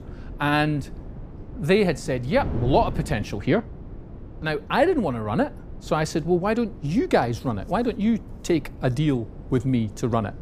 and they had said, yep, a lot of potential here. now, i didn't want to run it. so i said, well, why don't you guys run it? why don't you take a deal with me to run it?